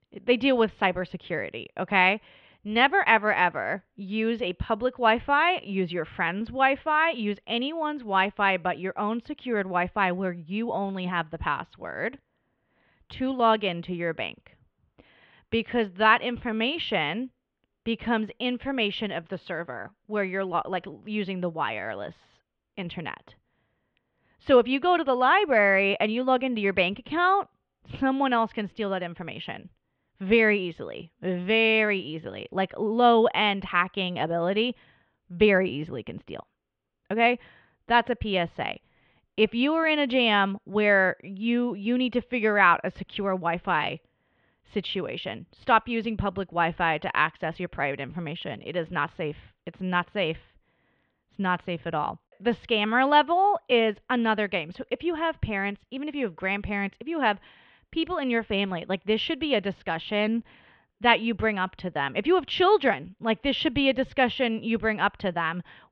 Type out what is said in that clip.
they deal with cybersecurity. Okay, never, ever, ever use a public Wi-Fi. Use your friend's Wi-Fi. Use anyone's Wi-Fi, but your own secured Wi-Fi where you only have the password to log into your bank, because that information becomes information of the server where you're lo- like using the wireless internet. So if you go to the library and you log into your bank account, someone else can steal that information very easily very easily like low end hacking ability very easily can steal okay that's a psa if you are in a jam where you you need to figure out a secure wi-fi situation stop using public wi-fi to access your private information it is not safe it's not safe it's not safe at all the scammer level is another game so if you have parents even if you have grandparents if you have People in your family, like this should be a discussion that you bring up to them. If you have children, like this should be a discussion you bring up to them.